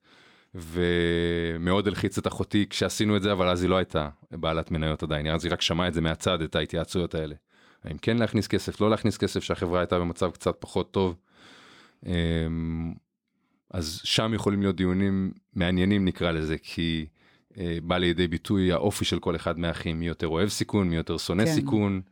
ומאוד הלחיץ את אחותי כשעשינו את זה, אבל אז היא לא הייתה בעלת מניות עדיין, אז היא רק שמעה את זה מהצד, את ההתייעצויות האלה. האם כן להכניס כסף, לא להכניס כסף, שהחברה הייתה במצב קצת פחות טוב. אה, אז שם יכולים להיות דיונים מעניינים נקרא לזה כי אה, בא לידי ביטוי האופי של כל אחד מהאחים מי יותר אוהב סיכון מי יותר שונא כן. סיכון.